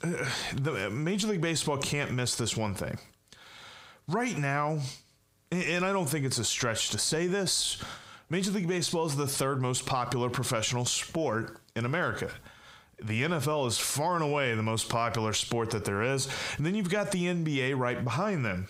the Major League Baseball can't miss this one thing right now, and I don't think it's a stretch to say this: Major League Baseball is the third most popular professional sport in America. The NFL is far and away the most popular sport that there is. And then you've got the NBA right behind them.